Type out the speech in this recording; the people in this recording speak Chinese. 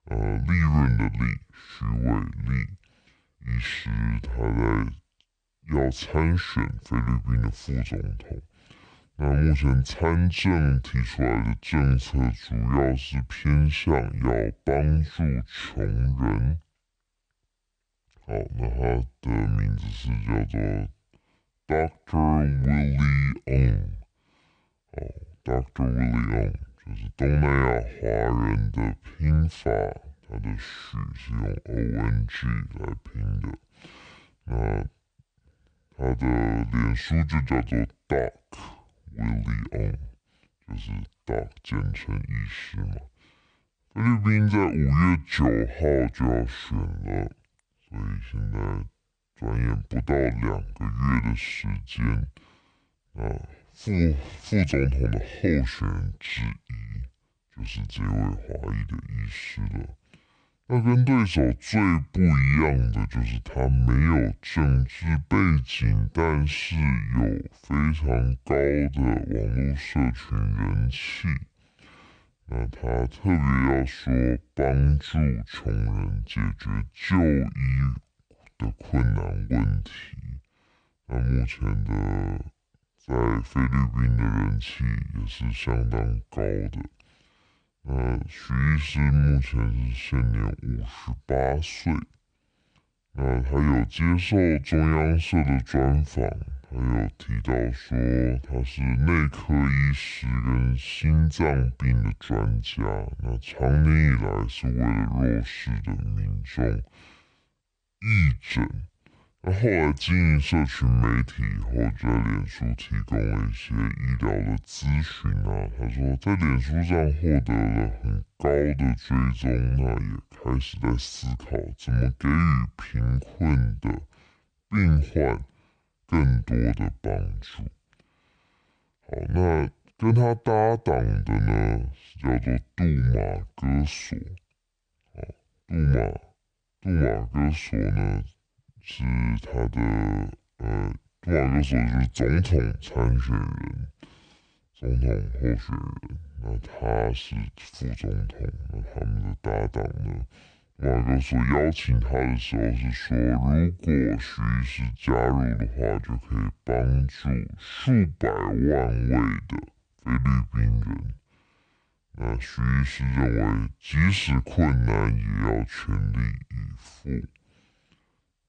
呃，利润的利，徐伟立医师，他在要参选菲律宾的副总统。那目前参政提出来的政策主要是偏向要帮助穷人。好，那他的名字是叫做 Doctor Willie On。好，Dr. Willie On 就是东南亚华人的拼法，他的许是用 O N G 来拼的。那他的脸书就叫做 Duck Willie On，就是 Duck 简称医师嘛。菲律宾在五月九号就要选了，所以现在转眼不到两个月的时间，那副副总统的候选人之一就是这位华裔的医师了。那跟对手最不一样的就是他没有政治背景，但是有非常高的网络社群人气。那他特别要说帮助穷人解决就医的困难问题。那目前的在菲律宾的人气也是相当高的。那徐医师目前是现年五十八岁。那他有接受中央社的专访，他有提到说他是内科医师跟心脏病的专家。那长年以来是为了弱势的民众义诊。那后来经营社群媒体以后，在脸书提供了一些医疗的咨询啊。他说在脸书上获得了很高的追踪，那也开始在思考怎么给予贫困的病患更多的帮助。好，那跟他搭档的呢是叫做杜马戈索。杜马杜马戈索呢是他的呃，杜马戈索就是总统参选人。总统候选人，那他是副总统，那他们的搭档呢？马哥所邀请他的时候是说，如果徐医师加入的话，就可以帮助数百万位的菲律宾人。那徐医师认为，即使困难也要全力以赴。